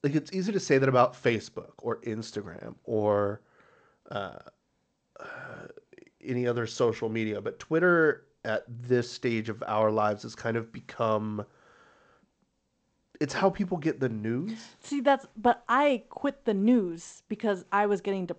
like it's easy to say that about Facebook or Instagram or uh, any other social media, but Twitter at this stage of our lives has kind of become. It's how people get the news. See, that's, but I quit the news because I was getting